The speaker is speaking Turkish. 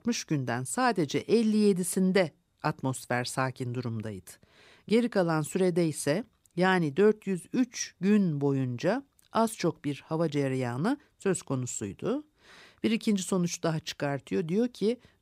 günden sadece 57'sinde atmosfer sakin durumdaydı geri kalan sürede ise yani 403 gün boyunca az çok bir hava cereyanı söz konusuydu bir ikinci sonuç daha çıkartıyor. Diyor ki